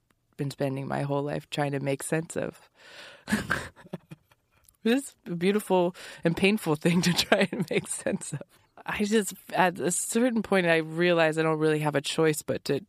been spending my whole life trying to make sense of. it's a beautiful and painful thing to try and make sense of. I just, at a certain point, I realized I don't really have a choice but to